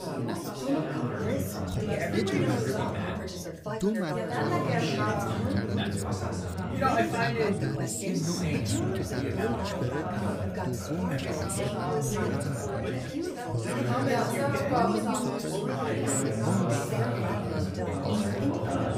ندارید خب یه جنبندی بکنیم دو مرحله رو برای آنلاین کردن کسب و کار گفتیم اول بررسی نوع محصول که قرار فروش بره و دوم مشخص کردن موقعیت مکانی بازار هدف حالا میریم سراغ مرحله سوم و مرحله آخر